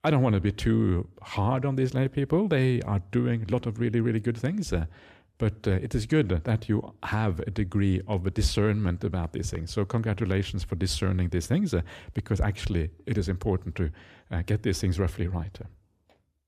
I don't want to be too hard on these lay people. They are doing a lot of really, really good things. Uh, but uh, it is good that you have a degree of a discernment about these things. So congratulations for discerning these things, uh, because actually it is important to uh, get these things roughly right.